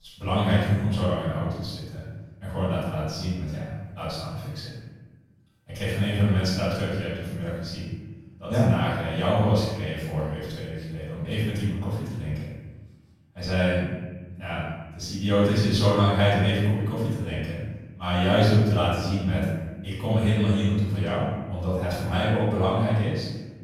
is belangrijk genoeg om zo lang in de auto te zitten. En gewoon dat te laten zien met ja, laten we samen fixen. Hij kreeg van een van de mensen daar terug, je hebt hem vanmiddag gezien, dat ja. hij naar uh, Jouro was gereden vorige week twee weken geleden om even met iemand koffie te drinken. Hij zei, ja, het is idioot dat je zo lang rijdt om even een kopje koffie te drinken, maar juist door te laten zien met, ik kom helemaal hier naartoe voor jou, omdat het voor mij ook belangrijk is,